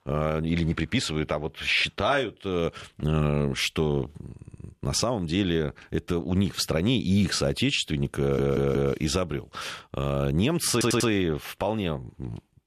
или не приписывают, а вот считают, что на самом деле это у них в стране и их соотечественник изобрел. Немцы вполне